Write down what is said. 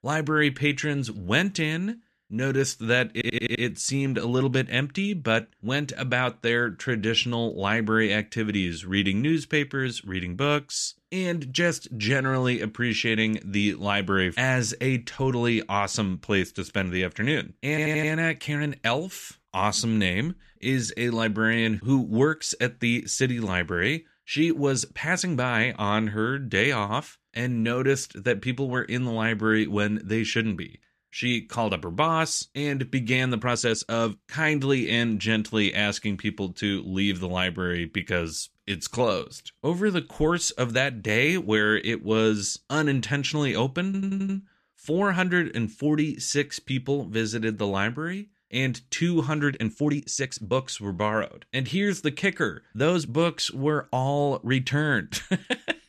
Library patrons went in. Noticed that it seemed a little bit empty, but went about their traditional library activities, reading newspapers, reading books, and just generally appreciating the library as a totally awesome place to spend the afternoon. Anna Karen Elf, awesome name, is a librarian who works at the city library. She was passing by on her day off and noticed that people were in the library when they shouldn't be. She called up her boss and began the process of kindly and gently asking people to leave the library because it's closed. Over the course of that day, where it was unintentionally open, 446 people visited the library and 246 books were borrowed. And here's the kicker those books were all returned.